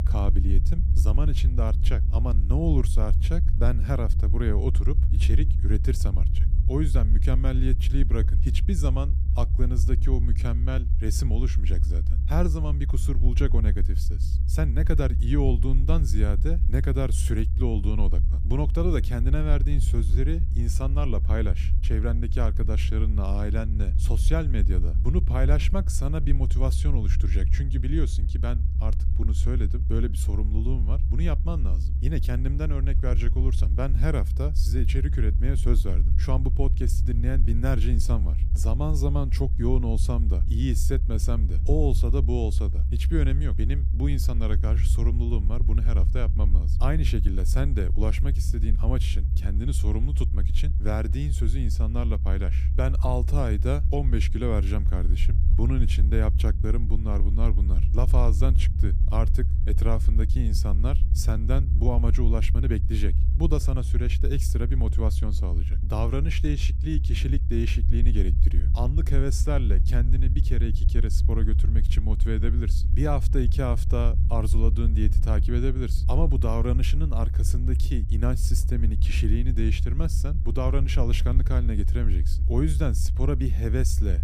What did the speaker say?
kabiliyetim zaman içinde artacak. Ama ne olursa artacak ben her hafta buraya oturup içerik üretirsem artacak. O yüzden mükemmelliyetçiliği bırakın. Hiçbir zaman Aklınızdaki o mükemmel resim oluşmayacak zaten. Her zaman bir kusur bulacak o negatif ses. Sen ne kadar iyi olduğundan ziyade ne kadar sürekli olduğuna odaklan. Bu noktada da kendine verdiğin sözleri insanlarla paylaş. Çevrendeki arkadaşlarınla, ailenle, sosyal medyada. Bunu paylaşmak sana bir motivasyon oluşturacak. Çünkü biliyorsun ki ben artık bunu söyledim. Böyle bir sorumluluğum var. Bunu yapman lazım. Yine kendimden örnek verecek olursam ben her hafta size içerik üretmeye söz verdim. Şu an bu podcast'i dinleyen binlerce insan var. Zaman zaman çok yoğun olsam da, iyi hissetmesem de, o olsa da bu olsa da hiçbir önemi yok. Benim bu insanlara karşı sorumluluğum var. Bunu her hafta yapmam lazım. Aynı şekilde sen de ulaşmak istediğin amaç için kendini sorumlu tutmak için verdiğin sözü insanlarla paylaş. Ben 6 ayda 15 kilo vereceğim kardeşim. Bunun için de yapacaklarım bunlar, bunlar, bunlar. Laf ağızdan çıktı. Artık etrafındaki insanlar senden bu amaca ulaşmanı bekleyecek. Bu da sana süreçte ekstra bir motivasyon sağlayacak. Davranış değişikliği kişilik değişikliğini gerektiriyor. Anlık heveslerle kendini bir kere iki kere spora götürmek için motive edebilirsin. Bir hafta iki hafta arzuladığın diyeti takip edebilirsin. Ama bu davranışının arkasındaki inanç sistemini, kişiliğini değiştirmezsen bu davranış alışkanlık haline getiremeyeceksin. O yüzden spora bir hevesle,